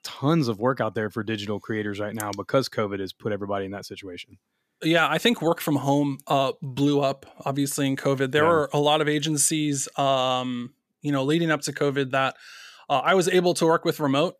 tons of work out there for digital creators right now because COVID has put everybody in that situation. Yeah, I think work from home uh blew up obviously in COVID. There yeah. were a lot of agencies um you know leading up to COVID that uh, I was able to work with remote.